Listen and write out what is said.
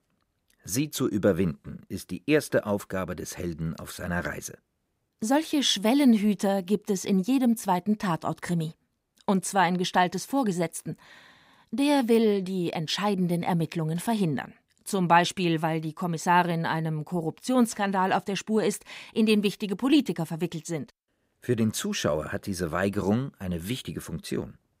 Sie zu überwinden, ist die erste Aufgabe des Helden auf seiner Reise. Solche Schwellenhüter gibt es in jedem zweiten tatort Und zwar in Gestalt des Vorgesetzten. Der will die entscheidenden Ermittlungen verhindern. Zum Beispiel, weil die Kommissarin einem Korruptionsskandal auf der Spur ist, in den wichtige Politiker verwickelt sind. Für den Zuschauer hat diese Weigerung eine wichtige Funktion.